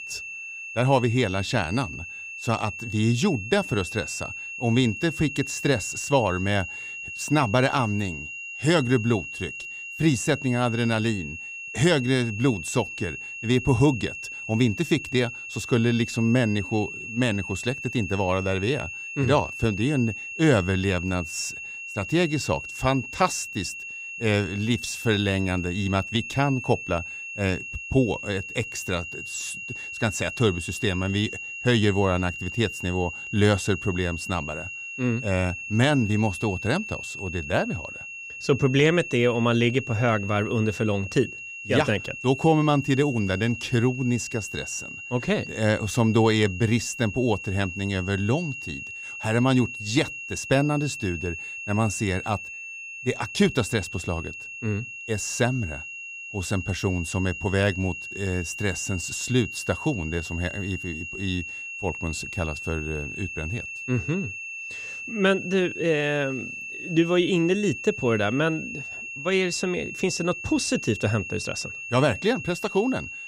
Där har vi hela kärnan. Så att vi är gjorda för att stressa. Om vi inte fick ett svar med snabbare andning, högre blodtryck, frisättning av adrenalin, Högre blodsocker, när vi är på hugget. Om vi inte fick det så skulle liksom människo, människosläktet inte vara där vi är mm. idag. För det är en överlevnadsstrategisk sak. Fantastiskt eh, livsförlängande i och med att vi kan koppla eh, på ett extra, ett, ska inte säga turbosystem, men vi höjer vår aktivitetsnivå, löser problem snabbare. Mm. Eh, men vi måste återhämta oss och det är där vi har det. Så problemet är om man ligger på högvarv under för lång tid? Helt ja, enkelt. då kommer man till det onda, den kroniska stressen. Okay. Som då är bristen på återhämtning över lång tid. Här har man gjort jättespännande studier när man ser att det akuta stresspåslaget mm. är sämre hos en person som är på väg mot stressens slutstation, det som i folkmun kallas för utbrändhet. Mm-hmm. Men du, eh, du var ju inne lite på det där. Men vad är det som är, finns det något positivt att hämta i stressen? Ja verkligen, prestationen.